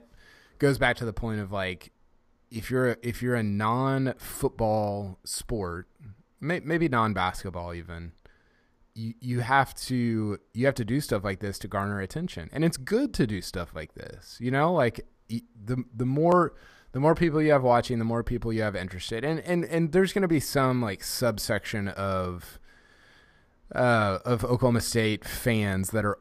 goes back to the point of like if you're a, if you're a non-football sport, may, maybe non-basketball even, you you have to you have to do stuff like this to garner attention, and it's good to do stuff like this, you know, like the the more the more people you have watching, the more people you have interested, and and and there's gonna be some like subsection of uh, of Oklahoma State fans that are